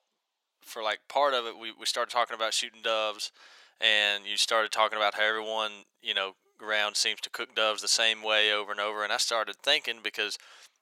for like part of it, we, we started talking about shooting doves, and you started talking about how everyone, you know. Ground seems to cook doves the same way over and over, and I started thinking because